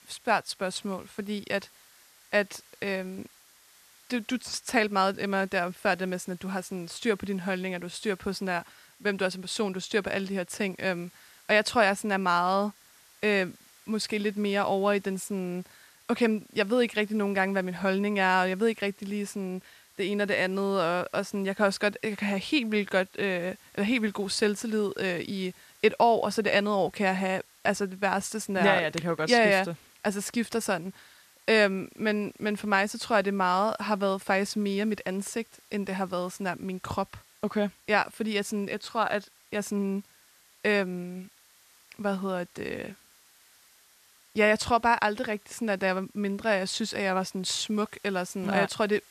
svært spørgsmål, fordi at at øh, du, du talte meget Emma der før, det med sådan at du har sådan styr på din holdning, og du har styr på sådan der, hvem du er som person, du har styr på alle de her ting. Øh, og jeg tror jeg sådan, er meget øh, måske lidt mere over i den sådan. Okay, jeg ved ikke rigtig nogle gange hvad min holdning er, og jeg ved ikke rigtig lige sådan det ene og det andet, og, og sådan, jeg kan også godt, jeg kan have helt vildt godt øh, eller helt vildt god selvtillid øh, i et år, og så det andet år kan jeg have Altså det værste sådan er ja der, ja det kan jo godt ja, skifte ja, altså skifter sådan øhm, men men for mig så tror jeg at det meget har været faktisk mere mit ansigt end det har været sådan der, min krop okay ja fordi jeg, sådan, jeg tror at jeg sådan øhm, hvad hedder det Ja, jeg tror bare aldrig rigtigt, sådan, at jeg var mindre, at jeg synes, at jeg var sådan smuk. Eller sådan. Nej. Og jeg tror, det,